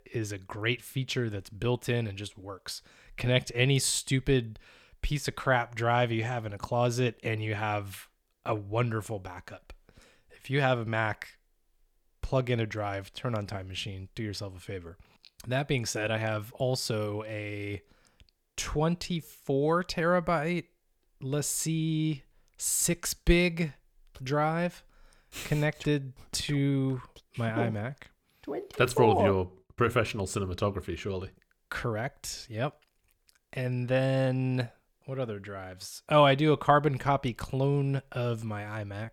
is a great feature that's built in and just works. Connect any stupid piece of crap drive you have in a closet and you have a wonderful backup. If you have a Mac, plug in a drive, turn on Time Machine, do yourself a favor. That being said, I have also a 24 terabyte, let's see, six big drive connected to my cool. iMac. That's for cool. all of your professional cinematography, surely. Correct. Yep. And then what other drives? Oh, I do a carbon copy clone of my